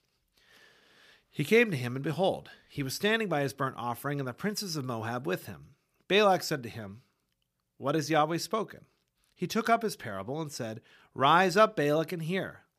He came to him, and behold, he was standing by his burnt offering, and the princes of Moab with him. Balak said to him, What has Yahweh spoken? He took up his parable, and said, Rise up, Balak, and hear.